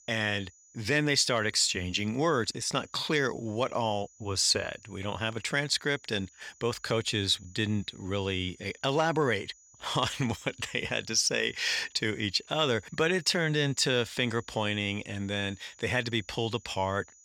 and then they start exchanging words. It's not clear what all was said. We don't have a transcript, and both coaches didn't really elaborate on what they had to say to each other, but it turned into finger pointing, and then they had to be pulled apart.